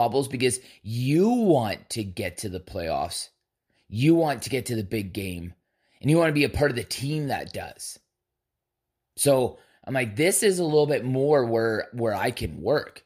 because you want to get to the playoffs. You want to get to the big game and you want to be a part of the team that does. So I'm like, this is a little bit more where, where I can work.